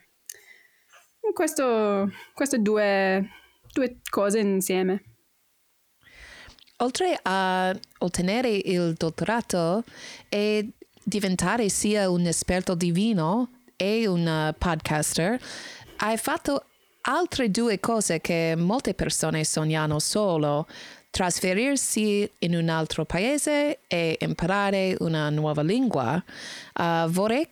questo, queste due, due cose insieme. Oltre a ottenere il dottorato e diventare sia un esperto di vino. E un podcaster. Hai fatto altre due cose che molte persone sognano: solo trasferirsi in un altro paese e imparare una nuova lingua. Uh, vorrei